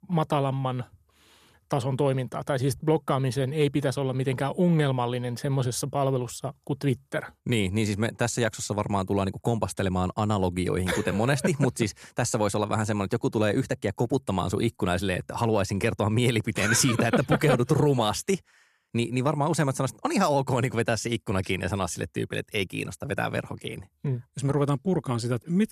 matalamman – tason toimintaa. Tai siis blokkaamisen ei pitäisi olla mitenkään ongelmallinen semmoisessa palvelussa kuin Twitter. Niin, niin siis me tässä jaksossa varmaan tullaan niin kuin kompastelemaan analogioihin, kuten monesti. Mutta siis tässä voisi olla vähän semmoinen, että joku tulee yhtäkkiä koputtamaan sun ikkunaisille. että haluaisin kertoa mielipiteeni siitä, että pukeudut rumasti. Ni, niin varmaan useimmat sanoisivat, että on ihan ok niin kuin vetää se ikkuna kiinni ja sanoa sille tyypille, että ei kiinnosta vetää verho kiinni. Mm. Jos me ruvetaan purkaan sitä, että